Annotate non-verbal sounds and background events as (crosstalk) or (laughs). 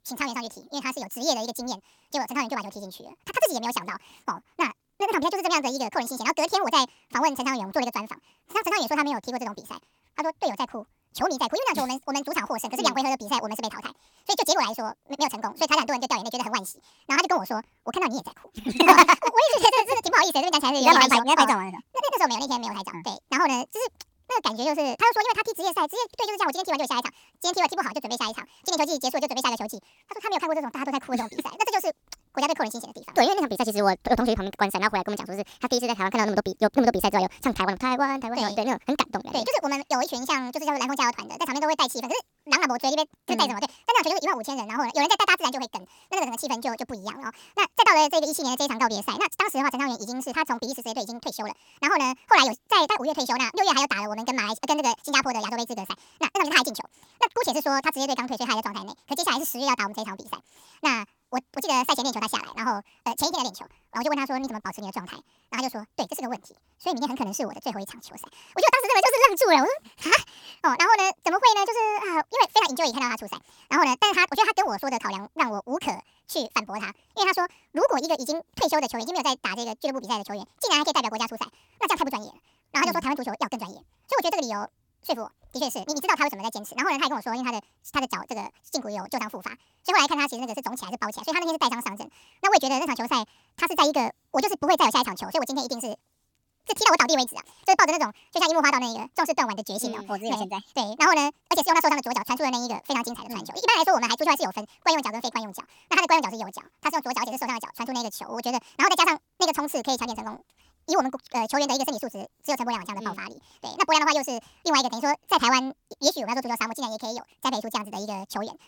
请昌员上去踢，因为他是有职业的一个经验。结果陈昌源就把球踢进去了，他他自己也没有想到哦。那那那场比赛就是这么样的一个扣人心弦。然后隔天我在访问陈昌源，我们做了一个专访。陈陈昌也说他没有踢过这种比赛，他说队友在哭。球迷在哭，因为那场球我们 (laughs) 我们主场获胜，可是两回合的比赛我们是被淘汰、嗯，所以就结果来说没没有成功，所以他在很多人就掉眼泪，觉得很惋惜。然后他就跟我说：“我看到你也在哭。(laughs) 哦”我我也觉得这个真的挺不好意思，的。这边讲起来是有点害羞。你在拍照、哦、吗？那时候？哦、那那那时候没有，那天没有拍照、嗯。对，然后呢，就是那个感觉就是，他又说，因为他踢职业赛，职业队就是这样，我今天踢完就有下一场。今天踢我踢不好就准备下一场，今年球季结束了就准备下一个球季。他说他没有看过这种大家都在哭的这种比赛，(laughs) 那这就是国家队扣人心弦的地方。对，因为那场比赛其实我有同学去旁边观赛，然后回来跟我们讲说，是他第一次在台湾看到那么多比有那么多比赛之外，有唱台湾的台湾台湾对,台對那种很感动的感对，就是我们有一群像就是叫做蓝风加油团的，在场边都会带气氛，可是狼那无追那边。就带什么对，但那场球就是一万五千人，然后呢有人在带，大家自然就会跟，那那个整个气氛就就不一样了、喔。那再到了这个一七年的这一场告别赛，那当时的话，陈昌元已经是他从比利时职业队已经退休了，然后呢，后来有在大概五月退休，那六月还有打了我们跟马来跟这个新加坡的亚洲杯资格赛，那那场比赛他还进球。那姑且是说他职业队刚退，所以他还在状态内，可接下来是十月要打我们这一场比赛。那我我记得赛前练球，他下来，然后呃前一天的练球，然后我就问他说：“你怎么保持你的状态？”然后他就说：“对，这是个问题，所以明天很可能是我的最后一场球赛。”我觉得我当时真的就是愣住了，我说：“啊哦，然后呢？怎么会呢？就是啊，因为非常 enjoy 看到他出赛，然后呢，但是他我觉得他跟我说的考量让我无可去反驳他，因为他说。”如果一个已经退休的球员，已经没有在打这个俱乐部比赛的球员，竟然还可以代表国家出赛，那这样太不专业了。然后他就说，台湾足球要更专业、嗯。所以我觉得这个理由说服我的确是你，你知道他为什么在坚持。然后呢，他也跟我说，因为他的他的脚这个胫骨有旧伤复发，所以后来看他其实那个是肿起来，是包起来。所以他那天是带伤上阵。那我也觉得那场球赛，他是在一个。我就是不会再有下一场球，所以我今天一定是，这踢到我倒地为止啊！就是抱着那种就像樱木花道那一个壮士断腕的决心哦、喔嗯。我只有现在对，然后呢，而且是用他受伤的左脚传出了那一个非常精彩的传球、嗯。一般来说，我们还足球还是有分惯用脚跟非惯用脚。那他的惯用脚是右脚，他是用左脚，而且是受伤的脚传出那一个球。我觉得，然后再加上那个冲刺，可以抢点成功。以我们国呃球员的一个身体素质，只有陈柏良有这样的爆发力，嗯、对。那柏良的话，又是另外一个等于说，在台湾，也许我们要说足球沙漠，竟然也可以有栽培出这样子的一个球员